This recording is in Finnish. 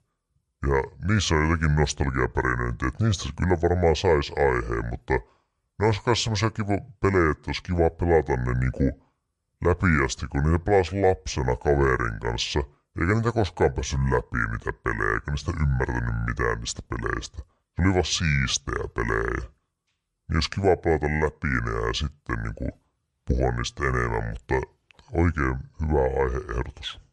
Ja niissä on jotenkin nostalgiaperinnöintiä, että niistä kyllä varmaan saisi aihe. Mutta ne olisivat myös sellaisia kiva pelejä, että olisi kiva pelata ne niin läpi asti, kun niitä pelasi lapsena kaverin kanssa. Eikä niitä koskaan päässyt läpi niitä pelejä, eikä niistä ei ymmärtänyt mitään niistä peleistä. se oli vain siistejä pelejä. Niin olisi kiva pelata läpi ne ja sitten niin puhua niistä enemmän. Mutta oikein hyvä aiheehdotus.